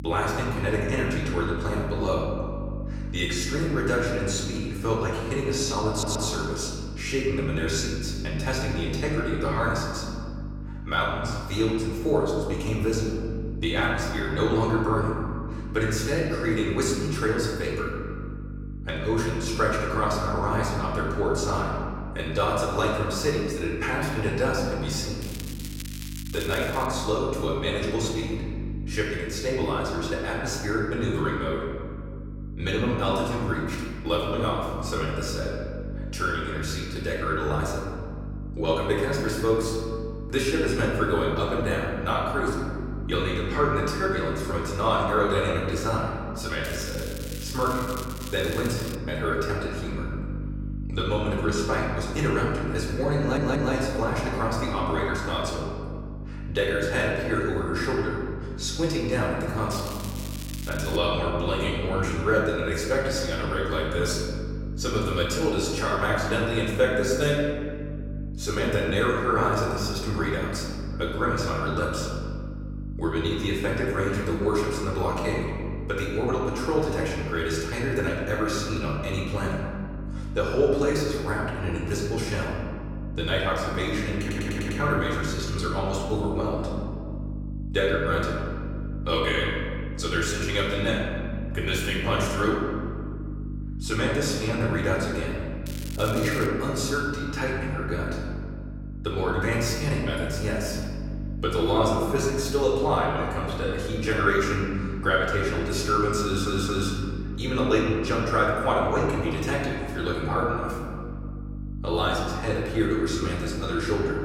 blasting kinetic energy toward the planet below. The extreme reduction in speed felt like hitting a solid surface. Shaking them in their seats and testing the integrity of the harnesses. Mountains, fields, and forests became visible, the atmosphere no longer burning, but instead creating wispy trails of vapor. An ocean stretched across the horizon off their port side, and dots of light from cities that had passed into dusk could be seen. The Nighthawk slowed to a manageable speed, shifting its stabilizers to atmospheric maneuvering mode. Minimum altitude reached, leveling off, Samantha said. Turning in her seat to Decker and Eliza, Welcome to Kestris, folks. This ship is meant for going up and down, not cruising. You'll need to pardon the turbulence from its non aerodynamic design, Samantha said, smirking, then wincing at her attempt at humor. The moment of respite was interrupted as warning lights flashed across the operator's console. Decker's head appeared over her shoulder, squinting down at the console. That's a lot more blinking orange and red than I'd expect to see on a rig like this. Some of the Matilda's charm accidentally infect this thing? Samantha narrowed her eyes at the system readouts, a grimace on her lips. We're beneath the effective range of the warships in the blockade, but the orbital patrol detection grid is tighter than I've ever seen on any planet. The whole place is wrapped in an invisible shell. The Nighthawk's evasion and countermeasure systems are almost overwhelmed. Decker grunted. Okay, so they're cinching up the net. Can this thing punch through? samantha scanned the readouts again, a measure of uncertainty tightening her gut. "the more advanced scanning methods, yes. but the laws of physics still apply when it comes to heat generation, gravitational disturbances, even a latent jump drive quantum weight can be detected, if you're looking hard enough." eliza's head appeared over samantha's other shoulder.